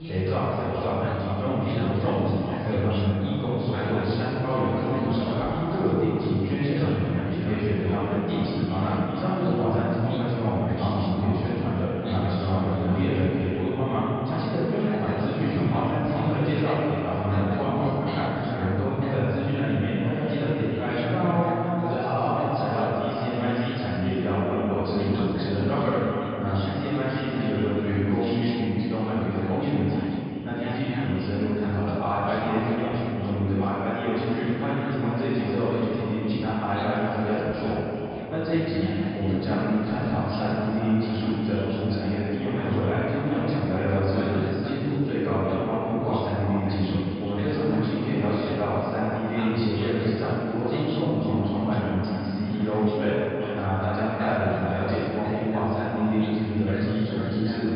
肥皂、口罩，以及端午节的粽子。还有他们义工手做的箱包与祝福小卡，如果有定期捐献的朋友，也可以选择他们的定期方案。以上就是华山基金会希望我们帮忙可以宣传的，那希望有能力的人可以多多帮忙。详细的捐款资讯与华山基金会的介绍，可以到他们的官网看看，我们都会放在资讯栏里面，大家记得点开来看看哦。大家好，欢迎回到 TCMIC 产业要闻，我是主持人 Robert。那 TCMIC 是一个专注于工具及与自动化领域的工业媒体。那第一季我们深入探讨了 RFID 的应用。如果您对 RFID 有兴趣，欢迎您听完这一集之后，可以去听听其他 RFID 专家怎么说。那这一集我们将探讨三 D 刻印技术在不同产业的应用和未来。今天我们想聊聊的是精度最高的光固化三 D 刻印技术。我们非常荣幸可以邀请到三 D 刻印协会理事长、普罗森共同创办人及 CEO Ray。那他将带我们了解光固化三 D 列印技术的基础知识